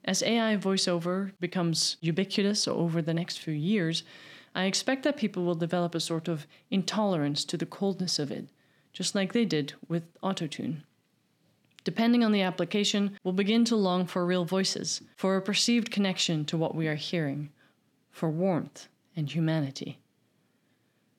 As AI voiceover becomes ubiquitous over the next few years, I expect that people will develop a sort of intolerance to the coldness of it. Just like they did with Autotune. Depending on the application, we'll begin to long for real voices, for a perceived connection to what we are hearing, for warmth and humanity.